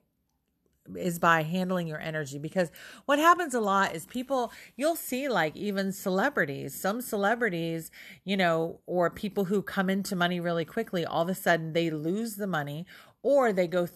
is by handling your energy because what happens a lot is people, you'll see like even celebrities, some celebrities, you know, or people who come into money really quickly, all of a sudden they lose the money. Or they go